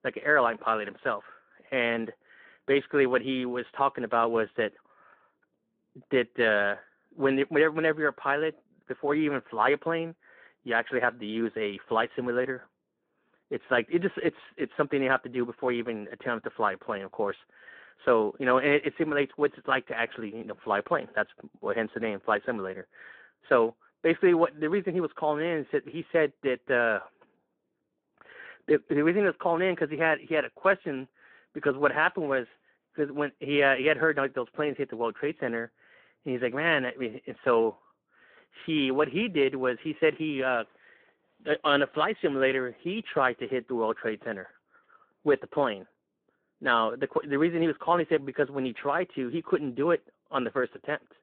Like an airline pilot himself, and basically what he was talking about was that that uh, when the, whenever you're a pilot, before you even fly a plane, you actually have to use a flight simulator. It's like it just it's it's something you have to do before you even attempt to fly a plane, of course. So you know, and it, it simulates what it's like to actually you know fly a plane. That's what well, hence the name flight simulator. So basically, what the reason he was calling in said he said that. Uh, The the reason he was calling in because he had he had a question because what happened was because when he uh, he had heard those planes hit the World Trade Center and he's like man and so he what he did was he said he uh, on a flight simulator he tried to hit the World Trade Center with the plane now the the reason he was calling he said because when he tried to he couldn't do it on the first attempt